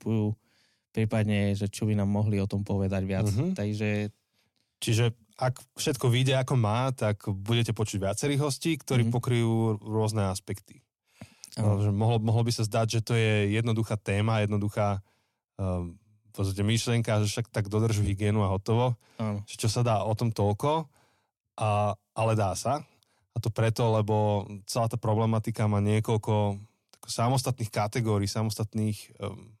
Prípadne, že čo by nám mohli o tom povedať viac. Uh-huh. Takže... Čiže ak všetko vyjde ako má, tak budete počuť viacerých hostí, ktorí uh-huh. pokryjú rôzne aspekty. Uh-huh. Že mohlo, mohlo by sa zdať, že to je jednoduchá téma, jednoduchá uh, myšlenka, že však tak dodržujú hygienu a hotovo. Uh-huh. Čo sa dá o tom toľko, a, ale dá sa. A to preto, lebo celá tá problematika má niekoľko tak, samostatných kategórií, samostatných... Um,